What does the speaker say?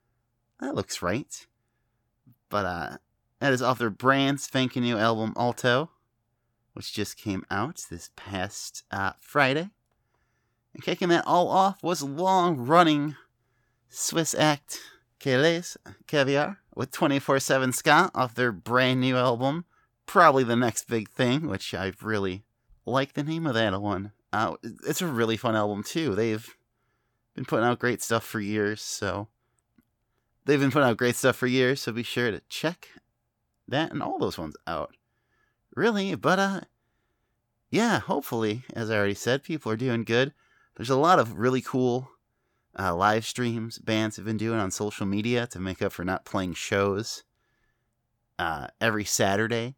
That looks right. But uh, that is off their Brand's spanking new album Alto, which just came out this past uh, Friday. And kicking that all off was long running Swiss act keles Caviar. With 24-7 Scott off their brand new album, Probably the Next Big Thing, which I really like the name of that one. Uh, it's a really fun album, too. They've been putting out great stuff for years, so... They've been putting out great stuff for years, so be sure to check that and all those ones out. Really, but... uh, Yeah, hopefully, as I already said, people are doing good. There's a lot of really cool... Uh, live streams bands have been doing on social media to make up for not playing shows uh, every Saturday